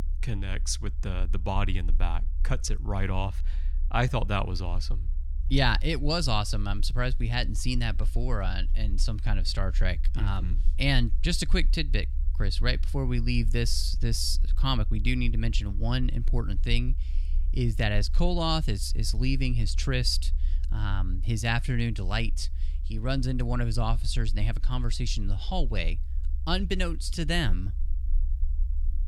connects with the, the body in the back. Cuts it right off. I thought that was awesome. Yeah, it was awesome. I'm surprised we hadn't seen that before uh, in some kind of Star Trek. Mm-hmm. Um, and just a quick tidbit, Chris. Right before we leave this this comic, we do need to mention one important thing. Is that as Koloth is, is leaving his tryst, um, his afternoon delight, he runs into one of his officers and they have a conversation in the hallway. Unbeknownst to them,